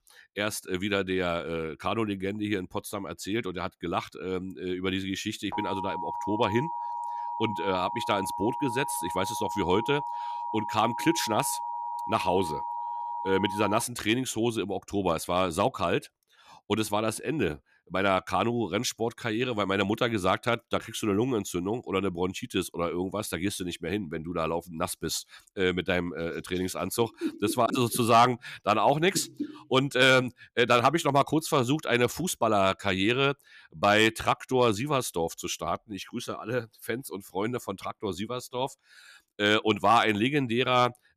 erst äh, wieder der äh, Kanu-Legende hier in Potsdam erzählt und er hat gelacht äh, über diese Geschichte. Ich bin also da im Oktober hin und äh, habe mich da ins Boot gesetzt, ich weiß es noch wie heute und kam klitschnass nach Hause äh, mit dieser nassen Trainingshose im Oktober, es war saukalt und es war das Ende meiner Kanu-Rennsportkarriere, weil meine Mutter gesagt hat, da kriegst du eine Lungenentzündung oder eine Bronchitis oder irgendwas, da gehst du nicht mehr hin, wenn du da laufend nass bist äh, mit deinem äh, Trainingsanzug. Das war also sozusagen dann auch nichts. Und äh, äh, dann habe ich noch mal kurz versucht, eine Fußballerkarriere bei Traktor Sieversdorf zu starten. Ich grüße alle Fans und Freunde von Traktor Sieversdorf äh, und war ein legendärer